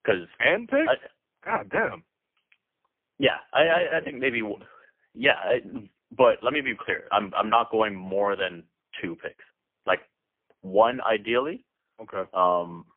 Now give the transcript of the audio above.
Cuz And picks? I, God damn. Yeah. Man, I I, I think maybe yeah, I, but let me be clear. I'm I'm not going more than two picks. Like one ideally. Okay. Um